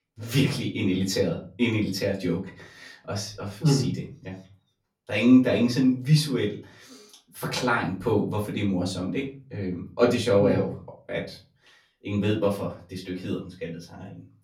virkelig en elitær, en elitær joke at, at mm-hmm. sige det. Ja. Der, er ingen, der er ingen sådan visuel forklaring på, hvorfor det er morsomt. Ikke? Øhm, og det sjove mm. er jo, at ingen ved, hvorfor det stykke hedder Den Skaldede Sanger ind